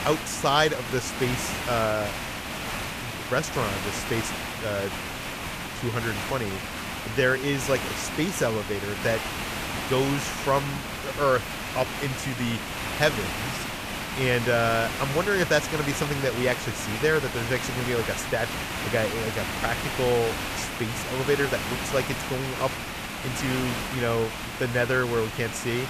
outside of the space uh, restaurant the space uh, 220 there is like a space elevator that goes from the earth up into the heavens and, uh, I'm wondering if that's going to be something that we actually see there, that there's actually going to be like a stat, like a, like a practical space elevator that looks like it's going up into, you know, the nether where we can't see.